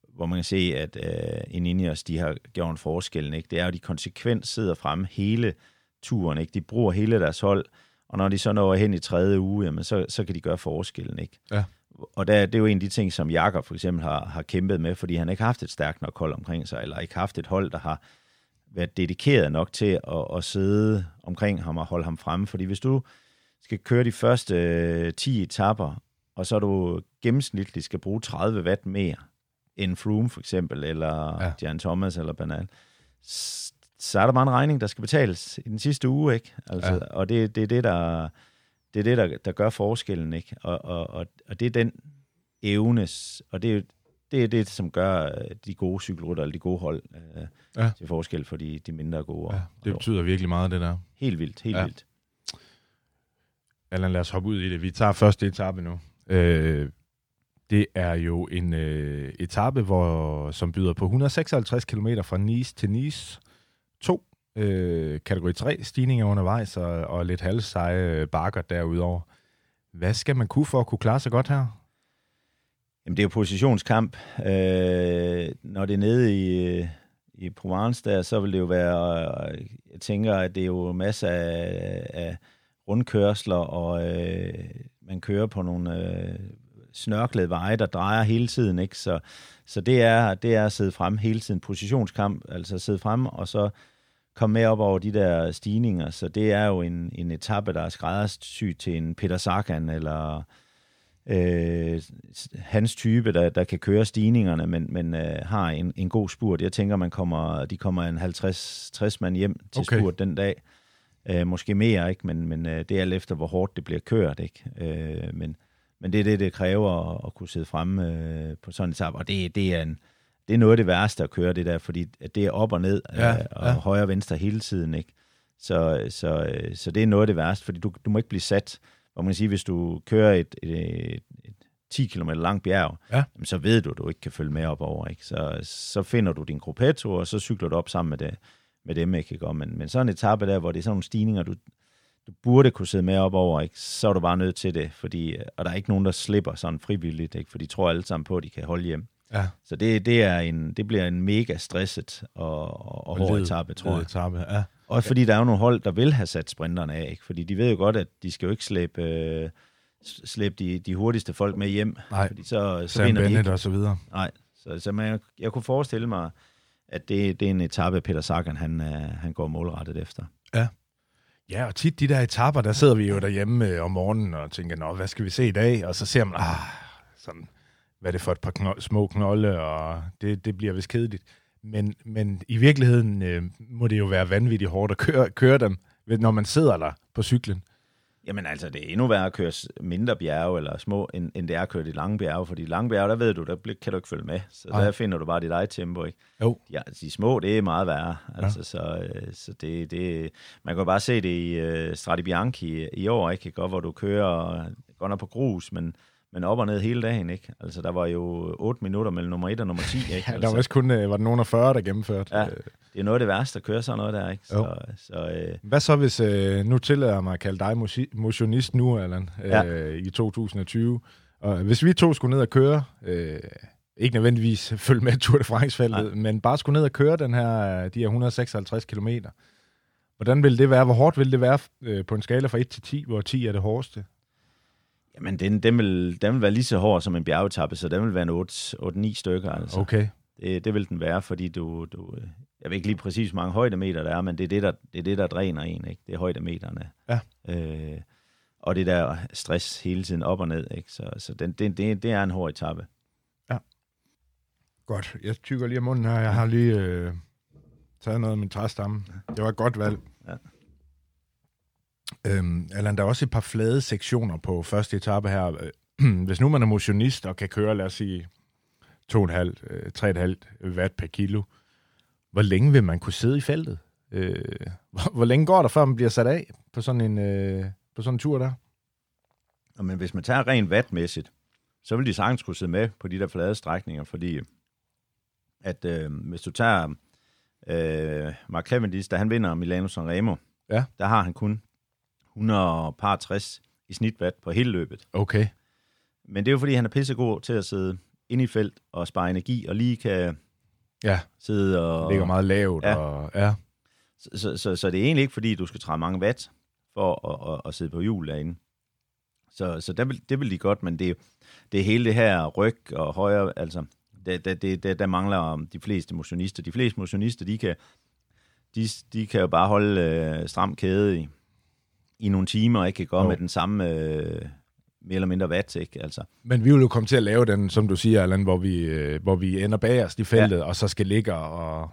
hvor man kan se, at en øh, de har gjort en forskel. Ikke? Det er jo, at de konsekvent sidder frem hele turen. Ikke? De bruger hele deres hold. Og når de så når hen i tredje uge, jamen, så, så, kan de gøre forskellen. Ikke? Ja. Og der, det er jo en af de ting, som Jakob for eksempel har, har kæmpet med, fordi han ikke har haft et stærkt nok hold omkring sig, eller ikke haft et hold, der har været dedikeret nok til at, at sidde omkring ham og holde ham frem Fordi hvis du skal køre de første 10 etapper, og så er du gennemsnitligt skal bruge 30 watt mere, end Froome for eksempel, eller Jan Thomas, eller Banal, så er der bare en regning, der skal betales i den sidste uge. ikke altså, ja. Og det, det er det, der... Det er det, der, der gør forskellen, ikke? Og, og, og, og det er den evnes, og det, det er det, som gør uh, de gode cykelrytter, eller de gode hold, uh, ja. til forskel for de, de mindre gode. Ja, det altså. betyder virkelig meget, det der. Helt vildt, helt ja. vildt. Allan, ja, lad os hoppe ud i det. Vi tager første etape nu. Okay. Uh, det er jo en uh, etape, hvor, som byder på 156 km fra Nice til Nis. Nice. Øh, kategori 3-stigninger undervejs og, og lidt halvseje bakker derudover. Hvad skal man kunne for at kunne klare sig godt her? Jamen, det er jo positionskamp. Øh, når det er nede i, i Provence, der så vil det jo være. Jeg tænker, at det er jo masser af, af rundkørsler, og øh, man kører på nogle øh, snørklede veje, der drejer hele tiden. ikke. Så så det er, det er at sidde frem hele tiden. Positionskamp, altså sidde frem, og så komme med op over de der stigninger. Så det er jo en, en etape, der er skræddersyet til en Peter Sagan eller øh, hans type, der, der, kan køre stigningerne, men, men øh, har en, en god spurt. Jeg tænker, man kommer, de kommer en 50-60 mand hjem til okay. spurt den dag. Øh, måske mere, ikke? men, men øh, det er alt efter, hvor hårdt det bliver kørt. Ikke? Øh, men, men det er det, det kræver at, kunne sidde fremme øh, på sådan en etape. Og det, det er en det er noget af det værste at køre det der, fordi at det er op og ned, ja, ja. og højre og venstre hele tiden, ikke? Så, så, så det er noget af det værste, fordi du, du må ikke blive sat, og man kan sige, hvis du kører et, et, et, et 10 km langt bjerg, ja. så ved du, at du ikke kan følge med op over, ikke? Så, så finder du din gruppetur og så cykler du op sammen med, det, med dem, ikke? Og men men sådan etape der, hvor det er sådan nogle stigninger, du, du burde kunne sidde med op over, ikke? Så er du bare nødt til det, fordi, og der er ikke nogen, der slipper sådan frivilligt, ikke? For de tror alle sammen på, at de kan holde hjem. Ja. Så det, det er en, det bliver en mega stresset og og, og hård etappe tror jeg. Ja. Og fordi ja. der er jo nogle hold der vil have sat sprinterne af, ikke? fordi de ved jo godt at de skal jo ikke slæbe, øh, slæbe de, de hurtigste folk med hjem, Nej. fordi så så, Sam så Bennett de ikke. og så videre. Nej. Så, så man jeg, jeg kunne forestille mig at det, det er en etape Peter Sagan han han går målrettet efter. Ja. Ja, og tit de der etaper, der sidder vi jo derhjemme øh, om morgenen og tænker, hvad skal vi se i dag?" og så ser man, sådan hvad er det for et par kno- små knolde, og det, det bliver vist kedeligt. Men, men i virkeligheden øh, må det jo være vanvittigt hårdt at køre, køre dem, når man sidder der på cyklen. Jamen altså, det er endnu værre at køre mindre bjerge eller små, end, end det er at køre de lange bjerge, for de lange bjerge, der ved du, der kan du ikke følge med. Så Ej. der finder du bare dit eget tempo. Ja, de små, det er meget værre. Altså, ja. så, så det, det, man kan jo bare se det i øh, bianchi i, i år, ikke godt, hvor du kører godt på grus, men men op og ned hele dagen, ikke? Altså, der var jo otte minutter mellem nummer et og nummer ti, ikke? ja, altså. der var vist kun, var det nogen af 40, der gennemførte. Ja, det er noget af det værste at køre sådan noget der, ikke? Så, så, øh... Hvad så, hvis nu tillader jeg mig at kalde dig motionist nu, Allan, ja. i 2020. Og hvis vi to skulle ned og køre, øh, ikke nødvendigvis følge med tur til Franksfældet, men bare skulle ned og køre den her, de her 156 km. Hvordan ville det være? Hvor hårdt ville det være på en skala fra et til 10, Hvor ti er det hårdeste? Jamen, den, den vil, den vil være lige så hård som en bjergetappe, så den vil være 8-9 stykker. Altså. Okay. Det, det, vil den være, fordi du... du jeg ved ikke lige præcis, hvor mange højdemeter der er, men det er det, der, det er det, der dræner en, ikke? Det er højdemeterne. Ja. Øh, og det der stress hele tiden op og ned, ikke? Så, så den, det, det er en hård etappe. Ja. Godt. Jeg tykker lige om munden her. Jeg har lige øh, taget noget af min træstamme. Det var et godt valg. Ja. Øhm, um, der er også et par flade sektioner på første etape her. Hvis nu man er motionist og kan køre, lad os sige, 2,5-3,5 watt per kilo, hvor længe vil man kunne sidde i feltet? Uh, hvor, hvor, længe går der, før man bliver sat af på sådan en, uh, på sådan en tur der? men hvis man tager rent vatmæssigt, så vil de sagtens kunne sidde med på de der flade strækninger, fordi at uh, hvis du tager uh, Mark Cavendish, da han vinder Milano Sanremo, ja. der har han kun 160 i snitvat på hele løbet. Okay. Men det er jo, fordi han er pissegod til at sidde ind i felt og spare energi og lige kan ja. sidde og... Ligger meget lavt ja. og... Ja. Så, så, så, så det er egentlig ikke, fordi du skal træde mange watt for at, at, at sidde på hjulene. Så, så vil, det vil de godt, men det, det hele det her ryg og højre, altså, det, det, det, der mangler de fleste motionister. De fleste motionister, de kan, de, de kan jo bare holde øh, stram kæde i. I nogle timer, ikke? ikke? Gå med den samme øh, mere eller mindre vat, ikke? Altså. Men vi vil jo komme til at lave den, som du siger, Alan, hvor, vi, øh, hvor vi ender os i feltet, ja. og så skal ligge og,